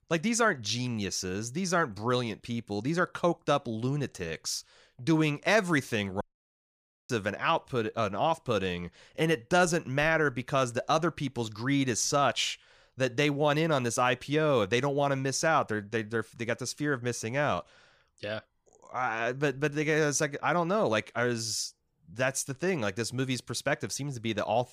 like these aren't geniuses these aren't brilliant people these are coked up lunatics doing everything wrong offensive and output an putting. and it doesn't matter because the other people's greed is such that they want in on this IPO they don't want to miss out they're, they they they got this fear of missing out yeah uh, but but it's like I don't know like I was that's the thing like this movie's perspective seems to be that all